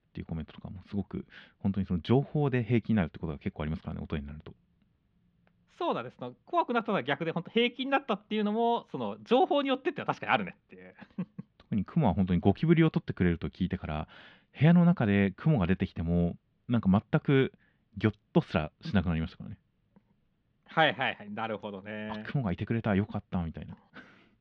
ていうコメントとかもすごく、本当にその情報で平気になるってことが結構ありますからね、音になると。そうなんです怖くなったのは逆で本当平均になったっていうのもその情報によってって確かにあるねっていう 特に雲は本当にゴキブリを取ってくれると聞いてから部屋の中で雲が出てきてもなんか全くギョッとすらしなくなりましたからねはいはいはいなるほどね雲がいてくれたよかったみたいな